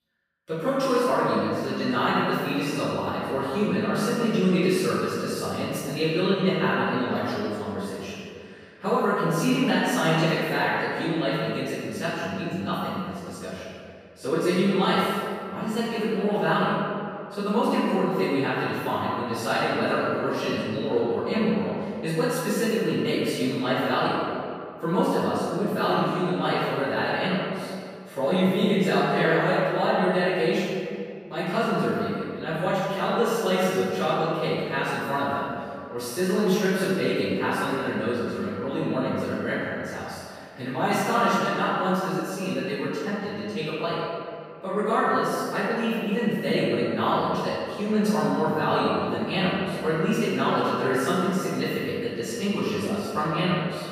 The pro-choice arguments that deny that the fetus is alive or human are simply doing a disservice to science and the ability to have an intellectual conversation. However, conceding that scientific fact that human life begins at conception means nothing in this discussion. So it's a human life. Why does that give it moral value? So the most important thing we have to define when deciding whether abortion is moral or immoral is what specifically makes human life valuable. For most of us, we would value human life over that of animals. For all you vegans out there, I applaud your dedication. My cousins are vegan, and I've watched countless slices of chocolate cake pass in front of them, or sizzling strips of bacon pass under their noses during early mornings at our grandparents' house. And to my astonishment, not once does it seem that they were tempted to take a bite. But regardless, I believe even they would acknowledge that humans are more valuable than animals, or at least acknowledge that there is something significant that distinguishes us from animals.